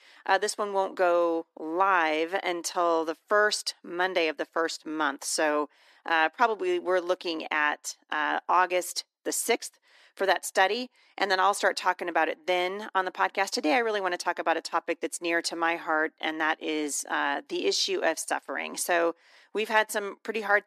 uh, this one won't go live until the first Monday of the first month. So uh, probably we're looking at uh, August. The sixth for that study. And then I'll start talking about it then on the podcast. Today, I really want to talk about a topic that's near to my heart, and that is uh, the issue of suffering. So, we've had some pretty hard